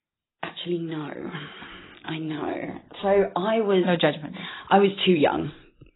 actually no i know so i was no judgment i was too young